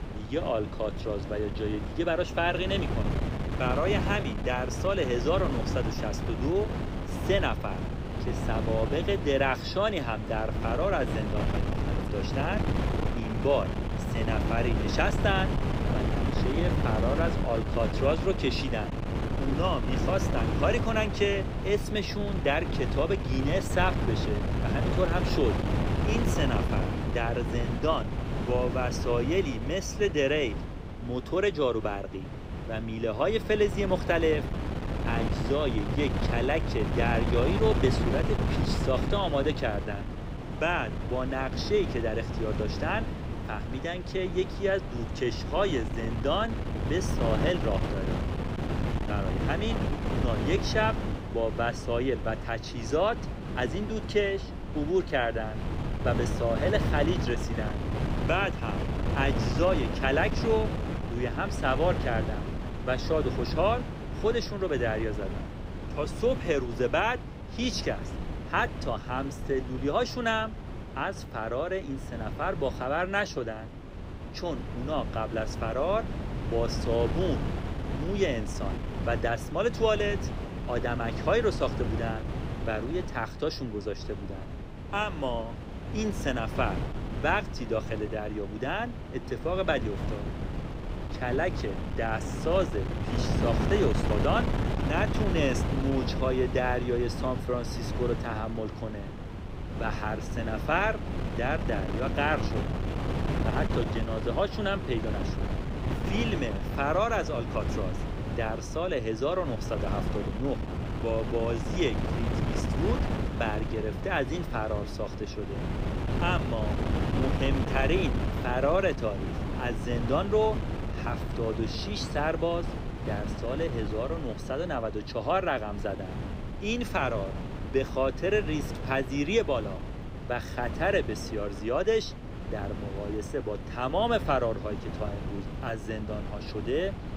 دیگه آلکاتراز و یا جای دیگه براش فرقی نمیکنه. برای همین در سال 1962 سه نفر که سوابق درخشانی هم در فرار از زندان های مختلف داشتن این بار سه نفری نشستن و نقشه فرار از آلکاتراز رو کشیدن اونا میخواستن کاری کنن که اسمشون در کتاب گینه ثبت بشه و همینطور هم شد این سه نفر در زندان با وسایلی مثل دریل، موتور جاروبرقی و میله های فلزی مختلف اجزای یک کلک دریایی رو به صورت پیش ساخته آماده کردند. بعد با نقشه‌ای که در اختیار داشتن فهمیدن که یکی از دودکش های زندان به ساحل راه داره برای همین اونا یک شب با وسایل و تجهیزات از این دودکش عبور کردند و به ساحل خلیج رسیدند. بعد هم اجزای کلک رو روی هم سوار کردند و شاد و خوشحال خودشون رو به دریا زدن تا صبح روز بعد هیچ کس حتی هم سلولی هم از فرار این سه نفر با خبر نشدن چون اونا قبل از فرار با صابون موی انسان و دستمال توالت آدمک های رو ساخته بودن و روی تختاشون گذاشته بودن اما این سه نفر وقتی داخل دریا بودن اتفاق بدی افتاد کلک دستساز پیش ساخته استادان نتونست موجهای دریای سان فرانسیسکو رو تحمل کنه و هر سه نفر در دریا غرق شدند و حتی جنازه هاشون هم پیدا نشد فیلم فرار از آلکاتراز در سال 1979 با بازی کلینت ایستوود برگرفته از این فرار ساخته شده اما مهمترین فرار تاریخ از زندان رو 76 سرباز در سال 1994 رقم زدن این فرار به خاطر ریسک پذیری بالا و خطر بسیار زیادش در مقایسه با تمام فرارهایی که تا امروز از زندان ها شده